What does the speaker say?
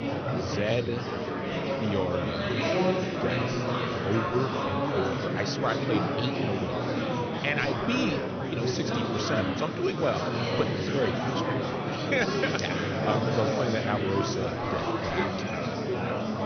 Zed, Fiora, decks over and over. I swear I played eight in a row, and I beat you know sixty percent of them. So I'm doing well but it was very frustrating. yeah. Um because I was playing that Avarosa deck that uh Ma-